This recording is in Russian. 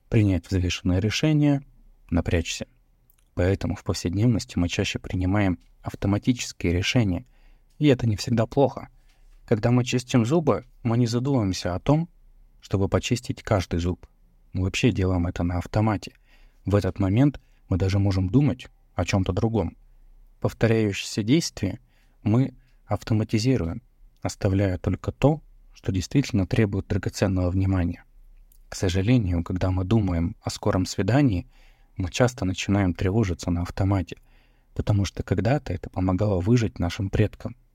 принять взвешенное решение, напрячься. Поэтому в повседневности мы чаще принимаем автоматические решения. И это не всегда плохо. Когда мы чистим зубы, мы не задумываемся о том, чтобы почистить каждый зуб. Мы вообще делаем это на автомате. В этот момент мы даже можем думать о чем-то другом. Повторяющиеся действия мы автоматизируем, оставляя только то, что действительно требует драгоценного внимания. К сожалению, когда мы думаем о скором свидании, мы часто начинаем тревожиться на автомате, потому что когда-то это помогало выжить нашим предкам.